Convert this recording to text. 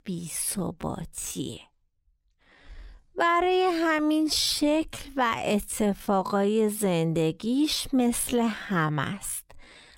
بی ثباتیه. برای همین شکل و اتفاقای زندگیش مثل هم است